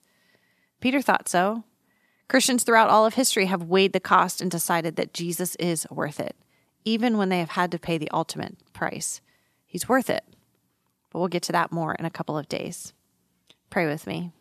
Peter thought so. Christians throughout all of history have weighed the cost and decided that Jesus is worth it, even when they have had to pay the ultimate price. He's worth it. But we'll get to that more in a couple of days. Pray with me.